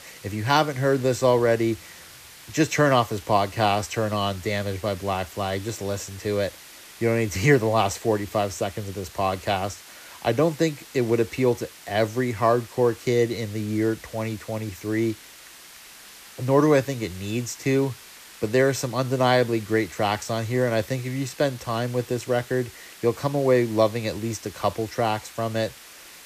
if you haven't heard this already just turn off this podcast turn on damaged by black flag just listen to it you don't need to hear the last 45 seconds of this podcast i don't think it would appeal to every hardcore kid in the year 2023 nor do i think it needs to but there are some undeniably great tracks on here. And I think if you spend time with this record, you'll come away loving at least a couple tracks from it.